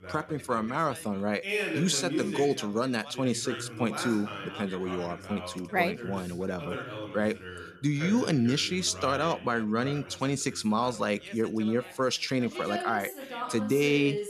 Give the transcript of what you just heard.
prepping for a marathon, right? You set the goal to run that twenty-six point two, depends on where you are, point two, point right. one, or whatever, right? Do you initially start out by running twenty-six miles like you're when you're first training for it? Like, all right, today,